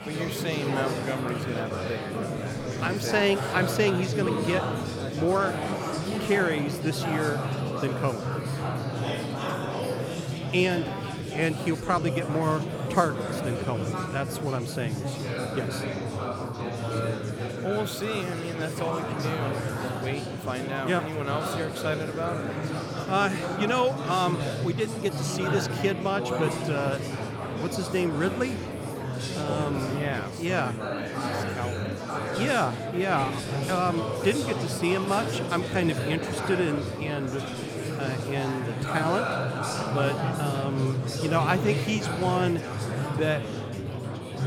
but you're saying Mount montgomery's going to have a bigger impact i'm saying i'm saying he's going to get more carries this year than cohen and and he'll probably get more targets than cohen that's what i'm saying this year yes well we'll see i mean that's all we can do is wait and find out yep. anyone else you're excited about or uh, you know um, we didn't get to see this kid much, but uh, what's his name Ridley? Um, yeah, from, yeah uh, he's Calvin's brother. Yeah, yeah, um, Did't get to see him much. I'm kind of interested in in, uh, in the talent, but um, you know, I think he's one that